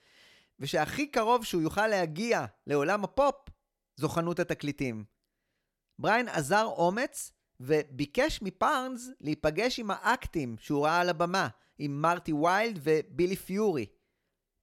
ושהכי קרוב שהוא יוכל להגיע לעולם הפופ, זו חנות התקליטים. בריין עזר אומץ, וביקש מפארנס להיפגש עם האקטים שהוא ראה על הבמה, עם מרטי ויילד ובילי פיורי.